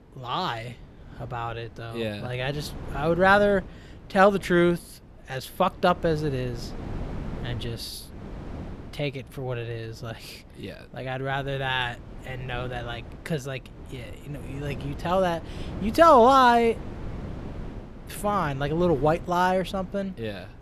lie about it, though. Yeah. Like I just, I would rather tell the truth as fucked up as it is, and just take it for what it is. Like, yeah. Like I'd rather that and know that like cuz like yeah you know you, like you tell that you tell a lie fine like a little white lie or something yeah